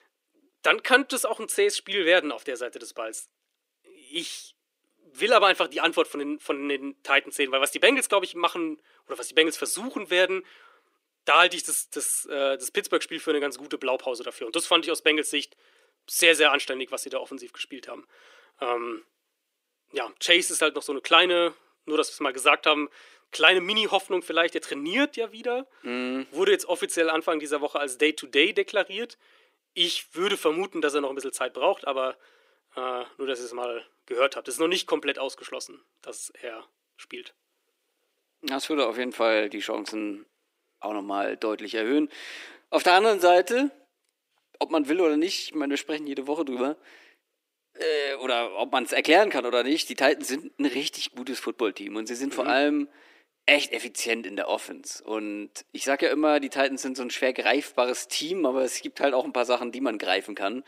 dann könnte es auch ein zähes Spiel werden auf der Seite des Balls. Ich will aber einfach die Antwort von den, von den Titans sehen, weil was die Bengals, glaube ich, machen oder was die Bengals versuchen werden, da halte ich das, das, äh, das Pittsburgh-Spiel für eine ganz gute Blaupause dafür. Und das fand ich aus Bengals Sicht sehr, sehr anständig, was sie da offensiv gespielt haben. Ähm, ja, Chase ist halt noch so eine kleine, nur dass wir es mal gesagt haben, kleine Mini-Hoffnung vielleicht. Er trainiert ja wieder, mm. wurde jetzt offiziell Anfang dieser Woche als Day-to-Day deklariert. Ich würde vermuten, dass er noch ein bisschen Zeit braucht, aber. Uh, nur, dass ihr es mal gehört habt. Es ist noch nicht komplett ausgeschlossen, dass er spielt. Das würde auf jeden Fall die Chancen auch nochmal deutlich erhöhen. Auf der anderen Seite, ob man will oder nicht, ich meine, wir sprechen jede Woche drüber, ja. äh, oder ob man es erklären kann oder nicht, die Titans sind ein richtig gutes Footballteam und sie sind mhm. vor allem echt effizient in der Offense und ich sage ja immer die Titans sind so ein schwer greifbares Team aber es gibt halt auch ein paar Sachen die man greifen kann